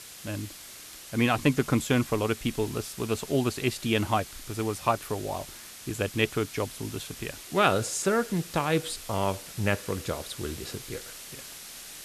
And I mean, I think the concern for a lot of people, this, with this, all this SDN hype, because it was hype for a while, is that network jobs will disappear. Well, certain types of network jobs will disappear. Yeah.